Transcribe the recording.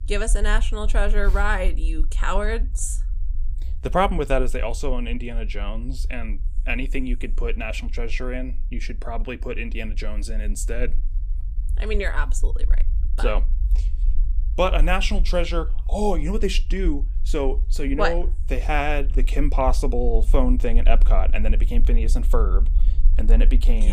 Give us a National Treasure ride, you cowards. The problem with that is they also own Indiana Jones, and anything you could put national treasure in, you should probably put Indiana Jones in instead. I mean, you're absolutely right. But. So, But a national treasure, oh, you know what they should do? So, so you know, what? they had the Kim Possible phone thing in Epcot, and then it became Phineas and Ferb, and then it became